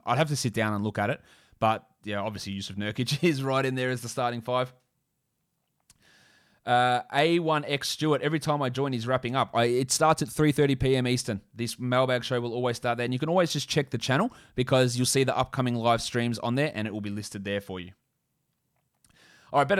I'd have to sit down and look at it, but. Yeah, obviously, Yusuf Nurkic is right in there as the starting five. Uh, A one X Stewart. Every time I join, he's wrapping up. I, it starts at three thirty PM Eastern. This Mailbag show will always start there, and you can always just check the channel because you'll see the upcoming live streams on there, and it will be listed there for you. All right,